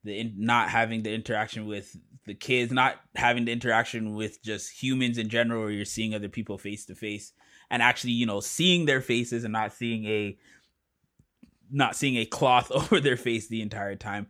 The in, not having the interaction with the kids, not having the interaction with just humans in general, where you're seeing other people face to face, and actually, you know, seeing their faces and not seeing a, not seeing a cloth over their face the entire time.